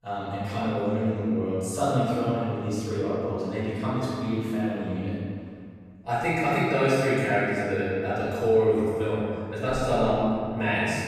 Um, and kind of alone in the world, suddenly thrown in with these three oddballs, and they become this weird family unit. I think I think those three characters are the are the core of the film. As much as I love Mads,